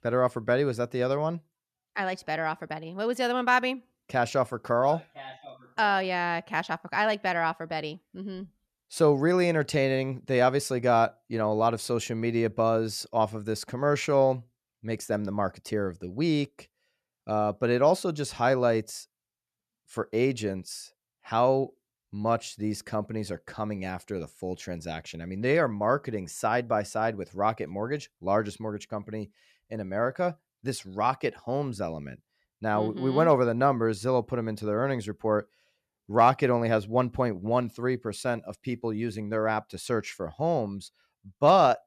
Better offer Betty. Was that the other one? I liked Better Offer Betty. What was the other one, Bobby? Cash Offer Carl. Like off oh yeah, cash off I like better off for Betty. Mm-hmm so really entertaining they obviously got you know a lot of social media buzz off of this commercial makes them the marketeer of the week uh, but it also just highlights for agents how much these companies are coming after the full transaction i mean they are marketing side by side with rocket mortgage largest mortgage company in america this rocket homes element now mm-hmm. we went over the numbers zillow put them into their earnings report Rocket only has 1.13% of people using their app to search for homes, but